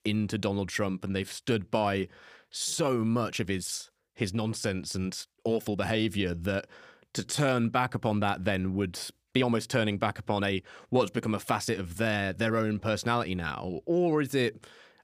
into Donald Trump and they've stood by so much of his his nonsense and awful behavior that to turn back upon that then would be almost turning back upon a what's become a facet of their their own personality now, or is it